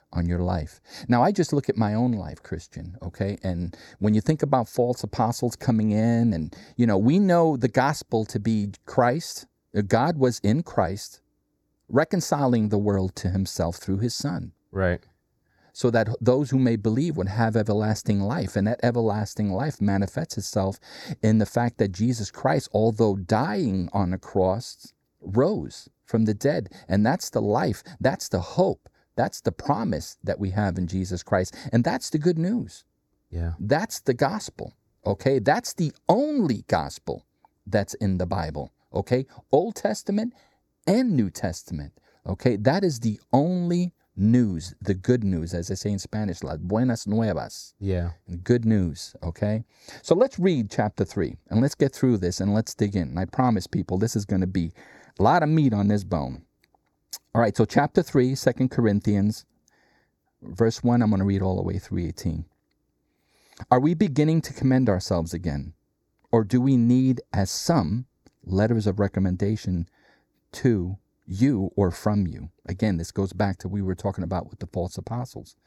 on your life. Now, I just look at my own life, Christian, okay? And when you think about false apostles coming in, and, you know, we know the gospel to be Christ. God was in Christ reconciling the world to himself through his son. Right. So that those who may believe would have everlasting life. And that everlasting life manifests itself in the fact that Jesus Christ, although dying on the cross, rose from the dead. And that's the life, that's the hope, that's the promise that we have in Jesus Christ. And that's the good news. Yeah. That's the gospel. Okay. That's the only gospel that's in the Bible. Okay, Old Testament and New Testament. Okay, that is the only news, the good news, as they say in Spanish, las buenas nuevas. Yeah. Good news. Okay. So let's read chapter three and let's get through this and let's dig in. And I promise people this is going to be a lot of meat on this bone. All right. So chapter three, Second Corinthians, verse one, I'm going to read all the way through 18. Are we beginning to commend ourselves again? Or do we need as some letters of recommendation to you or from you again this goes back to what we were talking about with the false apostles